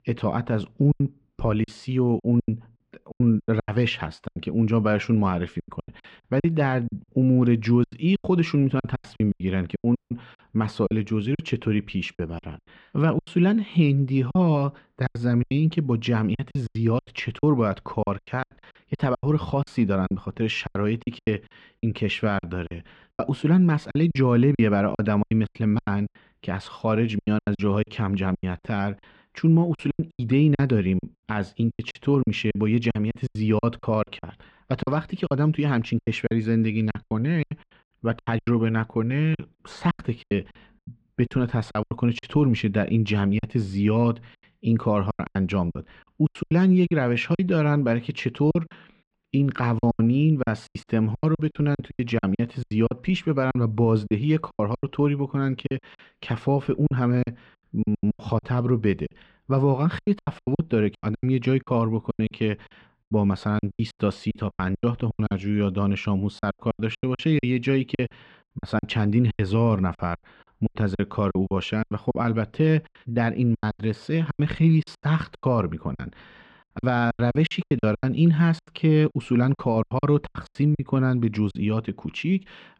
اطاعت از اون پالیسی و اون اون روش هستن که اونجا برشون معرفی میکنه ولی در امور جزئی خودشون میتونن تصمیم بگیرن که اون مسائل جزئی رو چطوری پیش ببرن و اصولا هندی ها در زمینه این که با جمعیت زیاد چطور باید کار کرد یه تبهر خاصی دارن به خاطر شرایطی که این کشور داره و اصولا مسئله جالبیه برای آدمایی مثل من که از خارج میان از جاهای کم جمعیت تر چون ما اصولا ایده ای نداریم از اینکه چطور میشه با یه جمعیت زیاد کار کرد و تا وقتی که آدم توی همچین کشوری زندگی نکنه و تجربه نکنه سخته که بتونه تصور کنه چطور میشه در این جمعیت زیاد این کارها رو انجام داد اصولا یک روش هایی دارن برای که چطور این قوانین و سیستم ها رو بتونن توی جمعیت زیاد پیش ببرن و بازدهی کارها رو طوری بکنن که کفاف اون همه مخاطب رو بده و واقعا خیلی تفاوت داره که آدم یه جای کار بکنه که با مثلا 20 تا 30 تا 50 تا هنرجو یا دانش آموز سر داشته باشه یا یه جایی که مثلا چندین هزار نفر منتظر کار او باشن و خب البته در این مدرسه همه خیلی سخت کار میکنن و روشی که دارن این هست که اصولا کارها رو تقسیم میکنن به جزئیات کوچیک